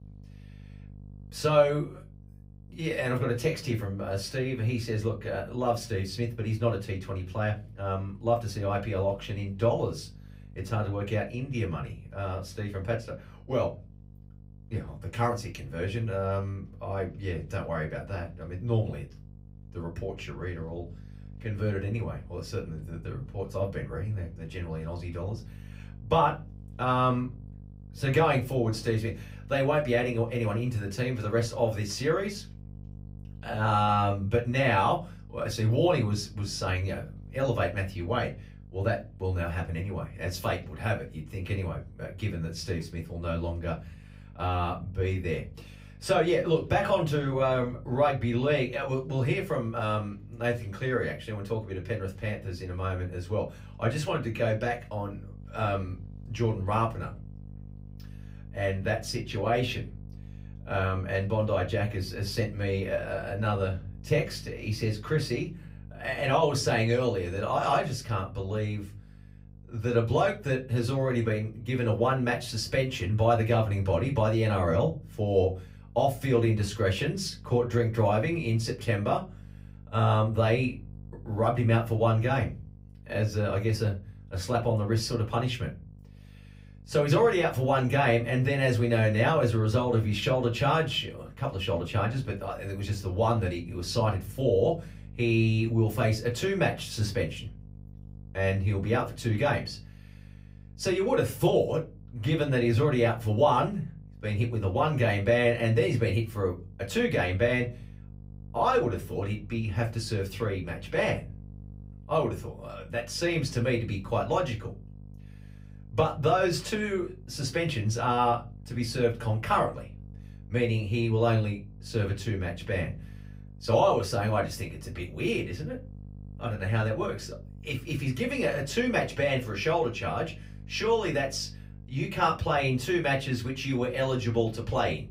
so yeah, and I've got a text here from uh, Steve. He says, "Look, uh, love Steve Smith, but he's not a T20 player. Um, love to see IPL auction in dollars. It's hard to work out India money." Uh, Steve from Padstow. Well. Yeah, well, the currency conversion. Um, I yeah, don't worry about that. I mean, normally it's the reports you read are all converted anyway. Well, certainly the, the reports I've been reading, they're, they're generally in Aussie dollars. But um, so going forward, Steve Smith, they won't be adding anyone into the team for the rest of this series. Um, but now, see, Warney was was saying, you know, elevate Matthew Wade. Well, that will now happen anyway, as fate would have it. You'd think anyway, given that Steve Smith will no longer. Uh, be there. So yeah, look back on to um, rugby league. We'll, we'll hear from um, Nathan Cleary. Actually, we'll talk a bit of Penrith Panthers in a moment as well. I just wanted to go back on um, Jordan Rapiner and that situation. Um, and Bondi Jack has, has sent me uh, another text. He says, "Chrissy," and I was saying earlier that I, I just can't believe. That a bloke that has already been given a one-match suspension by the governing body, by the NRL, for off-field indiscretions, caught drink driving in September, um, they rubbed him out for one game as, a, I guess, a, a slap on the wrist sort of punishment. So he's already out for one game. And then, as we know now, as a result of his shoulder charge, a couple of shoulder charges, but I think it was just the one that he, he was cited for, he will face a two-match suspension and he'll be out for two games. So you would have thought given that he's already out for one, he's been hit with a one game ban and then he's been hit for a two game ban, I would have thought he'd be have to serve three match ban. I would have thought that seems to me to be quite logical. But those two suspensions are to be served concurrently, meaning he will only serve a two match ban. So I was saying I just think it's a bit weird, isn't it? I don't know how that works. If if he's giving a, a two match ban for a shoulder charge, surely that's you can't play in two matches which you were eligible to play in.